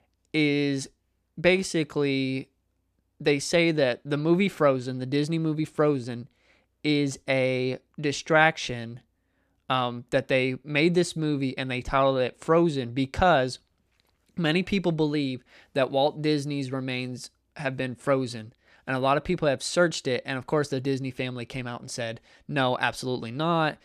is basically they say that the movie Frozen, the Disney movie Frozen, is a distraction um, that they made this movie and they titled it Frozen because. Many people believe that Walt Disney's remains have been frozen, and a lot of people have searched it. And of course, the Disney family came out and said, "No, absolutely not.